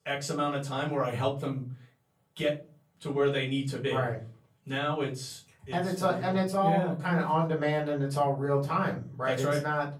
x amount of time where i help them get to where they need to be right now it's and it's and it's, a, and it's all yeah, kind of on demand and it's all real time right, That's right. it's not